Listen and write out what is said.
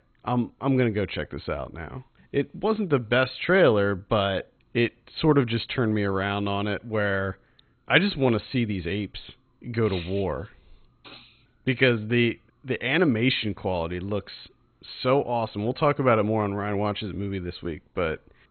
I'm I'm going to go check this out now. It wasn't the best trailer, but it sort of just turned me around on it where i just want to see these apes go to war because the the animation quality looks so awesome we'll talk about it more on ryan watches movie this week but